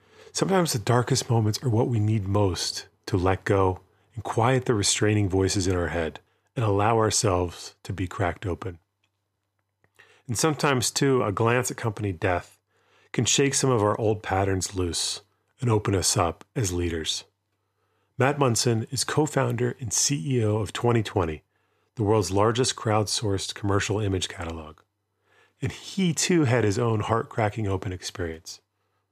Sometimes the darkest moments are what we need most to let go and quiet the restraining voices in our head. And allow ourselves to be cracked open. And sometimes, too, a glance at company death can shake some of our old patterns loose and open us up as leaders. Matt Munson is co founder and CEO of 2020, the world's largest crowdsourced commercial image catalog. And he, too, had his own heart cracking open experience.